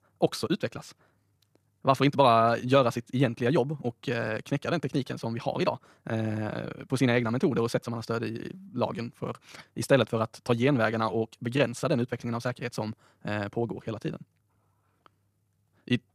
också utvecklas. Varför inte bara göra sitt egentliga jobb och eh, knäcka den tekniken som vi har idag? Eh, på sina egna metoder och sätt som man har stöd i lagen för Istället för att ta genvägarna och begränsa den utvecklingen av säkerhet som eh, pågår hela tiden. I,